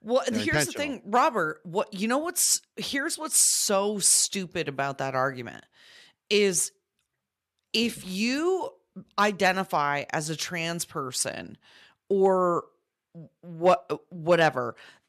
Well, They're here's the thing, Robert. What you know? What's here's what's so stupid about that argument is if you identify as a trans person or what whatever,